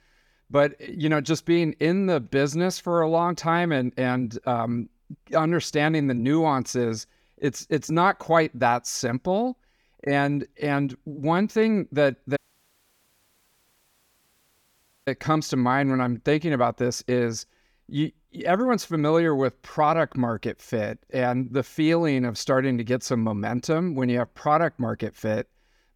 But you know, just being in the business for a long time and and um, understanding the nuances, it's it's not quite that simple. And and one thing that that comes to mind when I'm thinking about this is everyone's familiar with product market fit and the feeling of starting to get some momentum when you have product market fit.